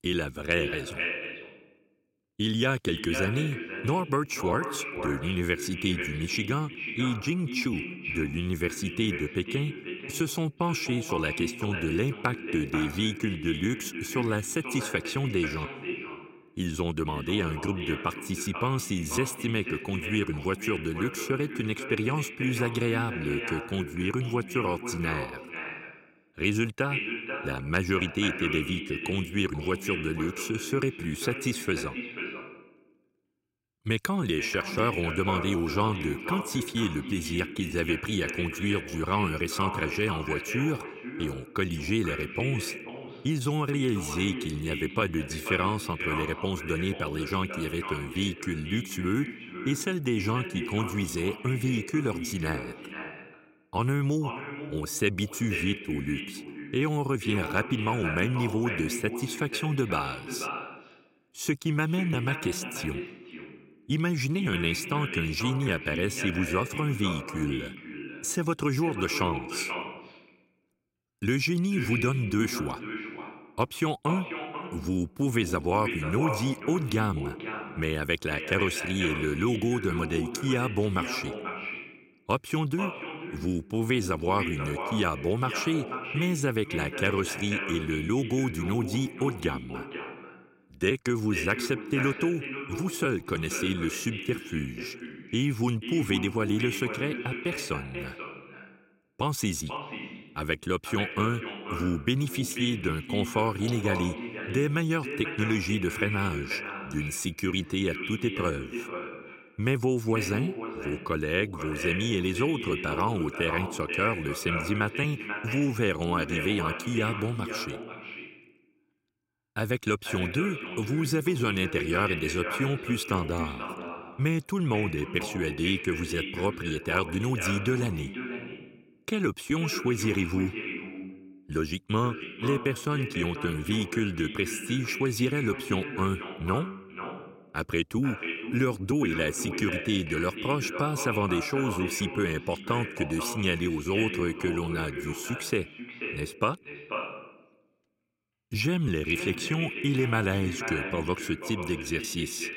et la vraie raison. Il y a quelques années, Norbert Schwartz, de l'Université du Michigan, et Jing Chu, de l'Université de Pékin, se sont penchés sur la question de l'impact des véhicules de luxe sur la satisfaction des gens. Ils ont demandé à un groupe de participants s'ils estimaient que conduire une voiture de luxe serait une expérience plus agréable que conduire une voiture ordinaire. Résultat, la majorité était d'avis que conduire une voiture de luxe serait plus satisfaisant. Mais quand les chercheurs ont demandé aux gens de quantifier le plaisir qu'ils avaient pris à conduire durant un récent trajet en voiture, et ont colligé les réponses, ils ont réalisé qu'il n'y avait pas de différence entre les réponses données par les gens qui avaient un véhicule luxueux et celles des gens qui conduisaient un véhicule ordinaire. En un mot, on s'habitue vite au luxe, et on revient rapidement au même niveau de satisfaction de base. Ce qui m'amène à ma question, Imaginez un instant qu'un génie apparaisse et vous offre un véhicule. C'est votre jour de chance. Le génie vous donne deux choix. Option 1. Vous pouvez avoir une Audi haut de gamme, mais avec la carrosserie et le logo d'un modèle Kia bon marché. Option 2. Vous pouvez avoir une Kia bon marché, mais avec la carrosserie et le logo d'une Audi haut de gamme. Dès que vous acceptez l'auto, vous seul connaissez le subterfuge et vous ne pouvez dévoiler le secret à personne. Pensez-y, avec l'option 1, vous bénéficiez d'un confort inégalé, des meilleures technologies de freinage, d'une sécurité à toute épreuve. Mais vos voisins, vos collègues, vos amis et les autres parents au terrain de soccer le samedi matin vous verront arriver en Kia Bon Marché. Avec l'option 2, vous avez un intérieur et des options plus standards, mais tout le monde est persuadé que vous êtes propriétaire d'une Audi de l'année. Quelle option choisirez-vous? Logiquement, les personnes qui ont un véhicule de prestige choisiraient l'option 1, non? Après tout, leur dos et la sécurité de leurs proches passent avant des choses aussi peu importantes que de signaler aux autres que l'on a du succès, n'est-ce pas? J'aime les réflexions et les malaises que provoque ce type d'exercice.